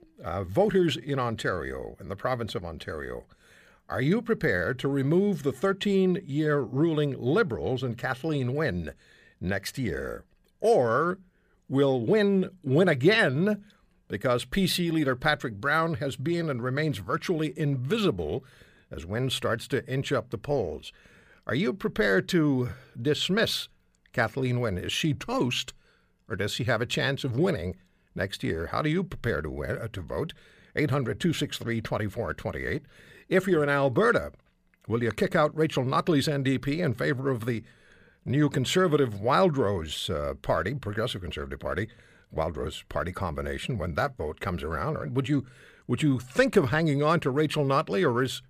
uh, voters in Ontario in the province of Ontario are you prepared to remove the 13 year ruling Liberals and Kathleen Wynne next year or will Wynne win again because PC leader Patrick Brown has been and remains virtually invisible as Wynne starts to inch up the polls. Are you prepared to dismiss Kathleen Wynne? Is she toast or does she have a chance of winning next year? How do you prepare to, win, uh, to vote? 800-263-2428. If you're in Alberta, will you kick out Rachel Notley's NDP in favor of the New Conservative Wildrose uh, Party, Progressive Conservative Party, Wildrose Party combination. When that vote comes around, or would you, would you think of hanging on to Rachel Notley, or is